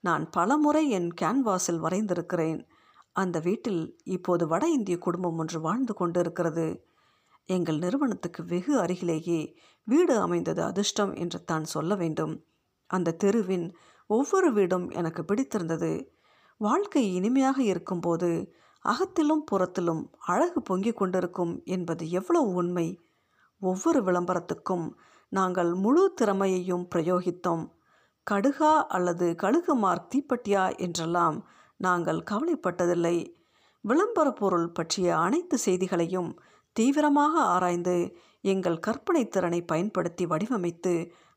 நான் பலமுறை என் கேன்வாஸில் வரைந்திருக்கிறேன் அந்த வீட்டில் இப்போது வட இந்திய குடும்பம் ஒன்று வாழ்ந்து கொண்டிருக்கிறது எங்கள் நிறுவனத்துக்கு வெகு அருகிலேயே வீடு அமைந்தது அதிர்ஷ்டம் என்று தான் சொல்ல வேண்டும் அந்த தெருவின் ஒவ்வொரு வீடும் எனக்கு பிடித்திருந்தது வாழ்க்கை இனிமையாக இருக்கும்போது அகத்திலும் புறத்திலும் அழகு பொங்கிக் கொண்டிருக்கும் என்பது எவ்வளவு உண்மை ஒவ்வொரு விளம்பரத்துக்கும் நாங்கள் முழு திறமையையும் பிரயோகித்தோம் கடுகா அல்லது கழுகு மார்க் தீப்பட்டியா என்றெல்லாம் நாங்கள் கவலைப்பட்டதில்லை விளம்பர பொருள் பற்றிய அனைத்து செய்திகளையும் தீவிரமாக ஆராய்ந்து எங்கள் கற்பனை திறனை பயன்படுத்தி வடிவமைத்து